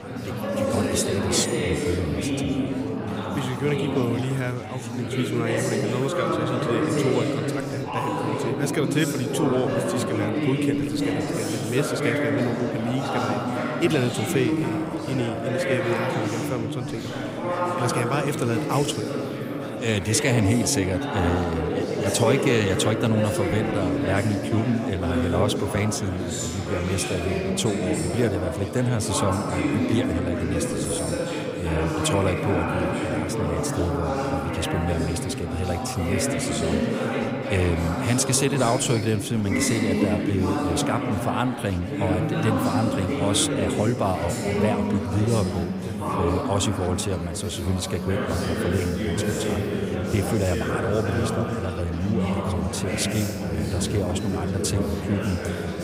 det kan godt erstattes rent fodboldmæssigt, tænker jeg. Hvis vi kan kigge på lige her afslutningsvis, i Emery, han underskrev sig i sin tid en toårig kontrakt, da han, da han, kom til. Hvad skal der til for de to år, hvis de skal være godkendt? Altså skal der skal han vinde mesterskab, skal han vinde Europa League, skal der et, et eller andet trofæ ind i, ind i skabet i Arsenal igen, før man sådan tænker? Eller skal han bare efterlade et aftryk det skal han helt sikkert. jeg, tror ikke, jeg tror ikke, der er nogen, der forventer, hverken i klubben eller heller også på fansiden, at, at vi bliver mester i løbet af de to år. Vi bliver det i hvert fald ikke den her sæson, og vi bliver det heller ikke i næste sæson. jeg tror ikke på, at, vi, at Arsenal er et sted, hvor, hvor vi kan spille med om mesterskabet, heller ikke til næste sæson. Øhm, han skal sætte et aftryk i den, fordi man kan se, at der er blevet øh, skabt en forandring, og at den forandring også er holdbar og, og være at bygge videre på, ja. øh, også i forhold til, at man så selvfølgelig skal gå ind og, og forlænge hans kontrakt. Det føler jeg mig ret overbevist om allerede nu, at det kommer til at ske. Der sker også nogle andre ting i klubben,